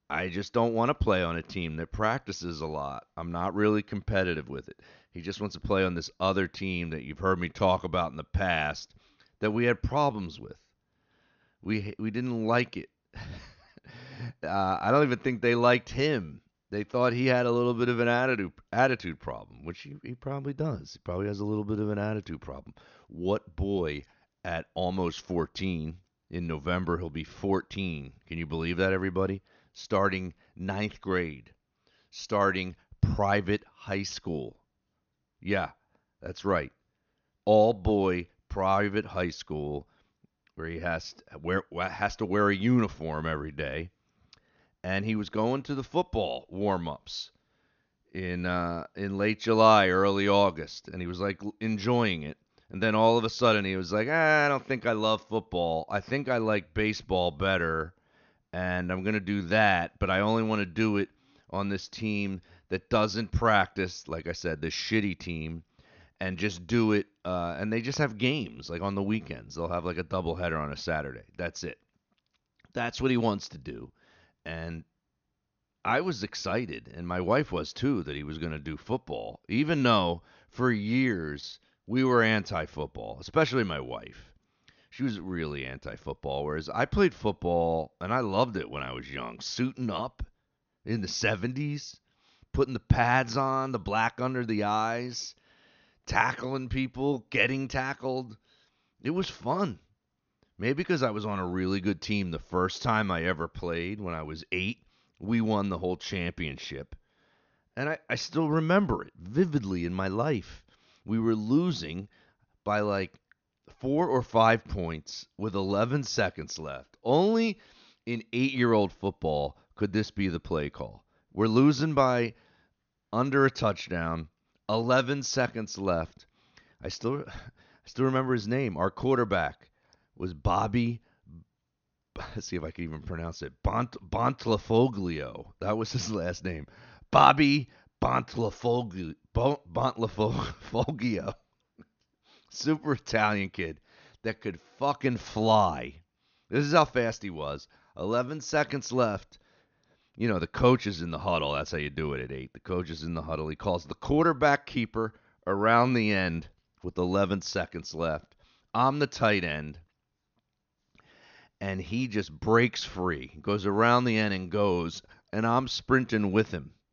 I just don't want to play on a team that practices a lot. I'm not really competitive with it. He just wants to play on this other team that you've heard me talk about in the past that we had problems with. We We didn't like it. uh, I don't even think they liked him. They thought he had a little bit of an attitude attitude problem, which he he probably does. He probably has a little bit of an attitude problem. What boy at almost fourteen in November he'll be 14. Can you believe that everybody? Starting ninth grade, starting private high school. Yeah, that's right. All boy private high school where he has to wear, has to wear a uniform every day. And he was going to the football warm ups in, uh, in late July, early August. And he was like enjoying it. And then all of a sudden he was like, ah, I don't think I love football. I think I like baseball better. And I'm going to do that, but I only want to do it on this team that doesn't practice, like I said, this shitty team, and just do it. Uh, and they just have games like on the weekends. They'll have like a doubleheader on a Saturday. That's it. That's what he wants to do. And I was excited, and my wife was too, that he was going to do football, even though for years we were anti football, especially my wife. She was really anti football. Whereas I played football and I loved it when I was young. Suiting up in the 70s, putting the pads on, the black under the eyes, tackling people, getting tackled. It was fun. Maybe because I was on a really good team the first time I ever played when I was eight. We won the whole championship. And I, I still remember it vividly in my life. We were losing by like. Four or five points with 11 seconds left. Only in eight year old football could this be the play call. We're losing by under a touchdown, 11 seconds left. I still I still remember his name. Our quarterback was Bobby. Let's see if I can even pronounce it. Bont, Bontlafoglio. That was his last name. Bobby Bontlafoglio. Bont, Super Italian kid that could fucking fly. This is how fast he was. 11 seconds left. You know, the coach is in the huddle. That's how you do it at eight. The coach is in the huddle. He calls the quarterback keeper around the end with 11 seconds left. I'm the tight end. And he just breaks free, he goes around the end and goes, and I'm sprinting with him.